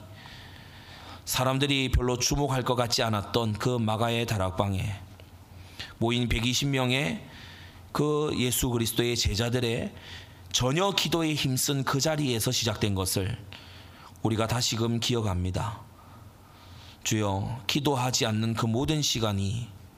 사람들이 별로 주목할 것 같지 않았던 그 마가의 다락방에 모인 120명의 그 예수 그리스도의 제자들의 전혀 기도에 힘쓴 그 자리에서 시작된 것을 우리가 다시금 기억합니다. 주여, 기도하지 않는 그 모든 시간이